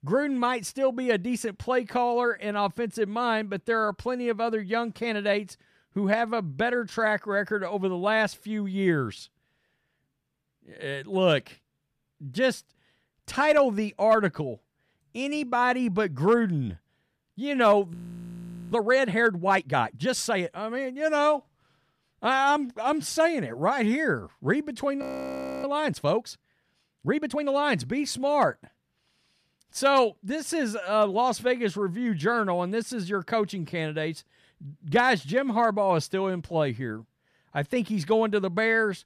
Gruden might still be a decent play caller and offensive mind, but there are plenty of other young candidates who have a better track record over the last few years. It, look, just title the article Anybody But Gruden, you know, the red haired white guy. Just say it. I mean, you know. I I'm, I'm saying it right here. Read between the lines, folks. Read between the lines, be smart. So, this is a Las Vegas Review Journal and this is your coaching candidates. Guys, Jim Harbaugh is still in play here. I think he's going to the Bears,